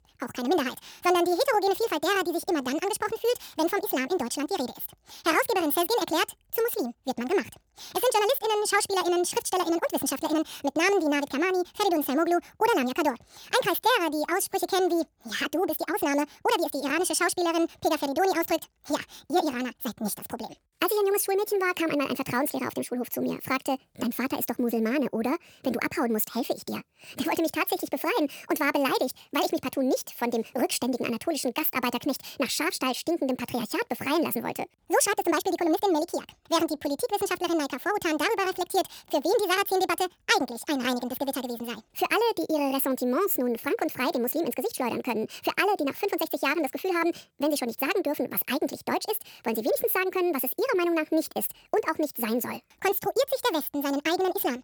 auch keine Minderheit, sondern die heterogene Vielfalt derer, die sich immer dann angesprochen fühlt, wenn vom Islam in Deutschland die Rede ist. Herausgeberin Sezgin erklärt, zu Muslim wird man gemacht. Es sind JournalistInnen, SchauspielerInnen, SchriftstellerInnen und WissenschaftlerInnen mit Namen wie Navid Kermani, Feridun Salmoglu oder Lamia Kador. Ein Kreis derer, die Aussprüche kennen wie, ja, du bist die Ausnahme oder wie es die iranische Schauspielerin Pega Feridoni ausdrückt, ja, ihr Iraner seid nicht das Problem. Als ich ein junges Schulmädchen war, kam einmal ein Vertrauenslehrer auf dem Schulhof zu mir, fragte, dein Vater ist doch Musulmane, oder? Wenn du abhauen musst, helfe ich dir. Der wollte mich tatsächlich befreien und war beleidigt, weil ich mich partout nicht von dem rückständigen anatolischen Gastarbeiterknecht nach Schafstall stinkendem Patriarchat befreien lassen wollte. So schreibt es zum Beispiel die Kolumnistin melikiak Während die Politikwissenschaftlerin Naika Foroutan darüber reflektiert, für wen die Sarrazin-Debatte eigentlich ein reinigendes Gewitter gewesen sei. Für alle, die ihre Ressentiments nun frank und frei dem Muslim ins Gesicht schleudern können, für alle, die nach 65 Jahren das Gefühl haben, wenn sie schon nicht sagen dürfen, was eigentlich Deutsch ist, wollen sie wenigstens sagen können, was es ihrer Meinung nach nicht ist und auch nicht sein soll. Konstruiert sich der Westen seinen eigenen Islam?